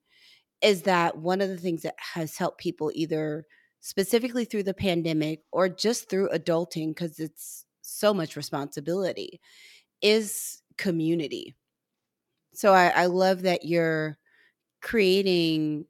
is that one of the things that has helped people either specifically through the pandemic or just through adulting, because it's so much responsibility, is community. So I, I love that you're creating